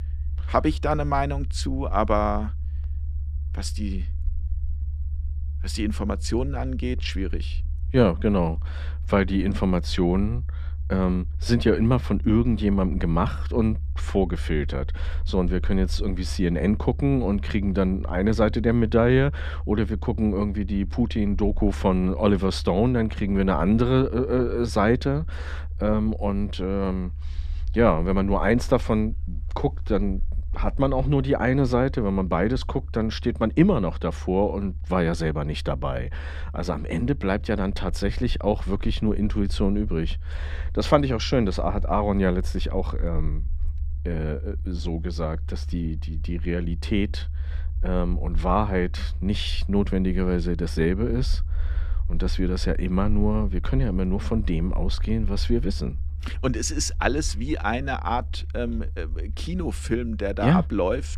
habe ich da eine Meinung zu, aber was die was die Informationen angeht, schwierig. Ja, genau. Weil die Informationen. Ähm, sind ja immer von irgendjemandem gemacht und vorgefiltert. So, und wir können jetzt irgendwie CNN gucken und kriegen dann eine Seite der Medaille. Oder wir gucken irgendwie die Putin-Doku von Oliver Stone, dann kriegen wir eine andere äh, Seite. Ähm, und ähm, ja, wenn man nur eins davon guckt, dann... Hat man auch nur die eine Seite, wenn man beides guckt, dann steht man immer noch davor und war ja selber nicht dabei. Also am Ende bleibt ja dann tatsächlich auch wirklich nur Intuition übrig. Das fand ich auch schön, das hat Aaron ja letztlich auch ähm, äh, so gesagt, dass die, die, die Realität ähm, und Wahrheit nicht notwendigerweise dasselbe ist und dass wir das ja immer nur, wir können ja immer nur von dem ausgehen, was wir wissen. Und es ist alles wie eine Art ähm, Kinofilm, der da ja.